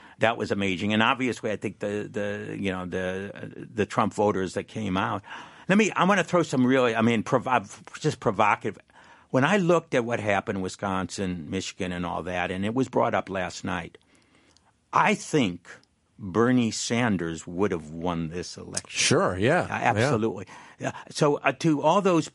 that was amazing, and obviously, I think the the you know the uh, the Trump voters that came out. Let me. I want to throw some really. I mean, prov- just provocative. When I looked at what happened in Wisconsin, Michigan, and all that, and it was brought up last night, I think. Bernie Sanders would have won this election. Sure, yeah, uh, absolutely. Yeah. So, uh, to all those